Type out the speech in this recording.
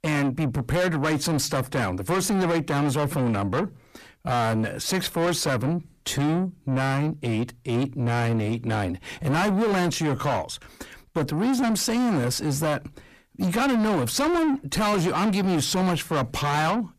and be prepared to write some stuff down. The first thing they write down is our phone number, 647 298 8989. And I will answer your calls. But the reason I'm saying this is that. You got to know if someone tells you, I'm giving you so much for a pile